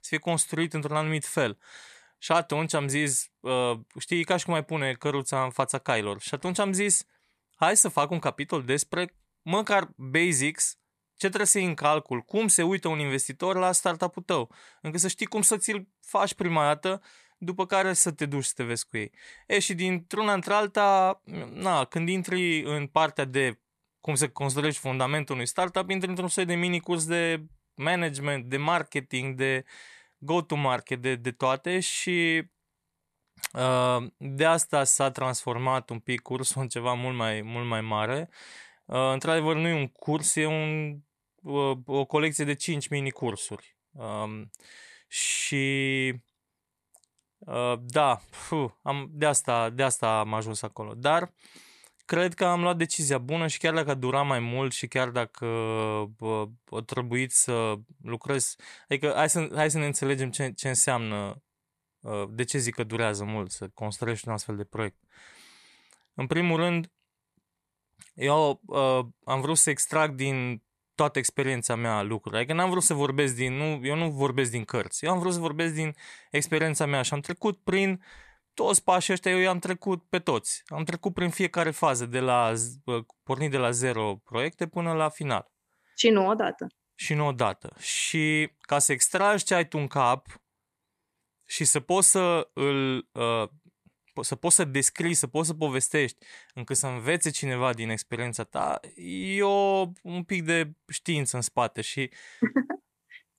să fie construit într-un anumit fel. Și atunci am zis, știi, ca și cum mai pune căruța în fața cailor. Și atunci am zis, hai să fac un capitol despre măcar basics, ce trebuie să iei în calcul, cum se uită un investitor la startup-ul tău, încă să știi cum să ți-l faci prima dată, după care să te duci să te vezi cu ei. E, și dintr-una între alta, când intri în partea de cum să construiești fundamentul unui startup, intri într-un soi de mini curs de management, de marketing, de go-to-market, de, de toate și uh, de asta s-a transformat un pic cursul în ceva mult mai, mult mai mare. Uh, într-adevăr, nu e un curs, e un, uh, o colecție de 5 mini cursuri. Uh, și Uh, da, pfuh, am de asta, de asta am ajuns acolo Dar cred că am luat decizia bună și chiar dacă a durat mai mult Și chiar dacă uh, a trebuit să lucrez adică Hai să, hai să ne înțelegem ce, ce înseamnă uh, De ce zic că durează mult să construiești un astfel de proiect În primul rând Eu uh, am vrut să extract din toată experiența mea lucrurile. Adică n-am vrut să vorbesc din... Nu, eu nu vorbesc din cărți. Eu am vrut să vorbesc din experiența mea și am trecut prin toți pașii ăștia. Eu i-am trecut pe toți. Am trecut prin fiecare fază de la... pornit de la zero proiecte până la final. Și nu odată. Și nu odată. Și ca să extragi ce ai tu în cap și să poți să îl... Uh, să poți să descrii, să poți să povestești încât să învețe cineva din experiența ta e o, un pic de știință în spate și